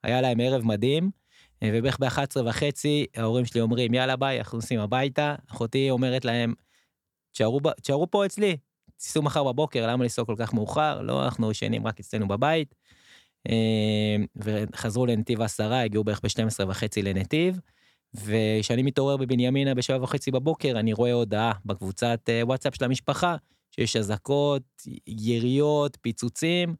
היה להם ערב מדהים. ובערך ב-11 וחצי ההורים שלי אומרים, יאללה ביי, אנחנו נוסעים הביתה. אחותי אומרת להם, תשארו, תשארו פה אצלי. תיסעו מחר בבוקר למה לסעוג כל כך מאוחר לא אנחנו ישנים רק אצלנו בבית. וחזרו לנתיב 10 הגיעו בערך ב12 וחצי לנתיב. וכשאני מתעורר בבנימינה בשבע וחצי בבוקר אני רואה הודעה בקבוצת וואטסאפ של המשפחה שיש אזעקות, יריות, פיצוצים,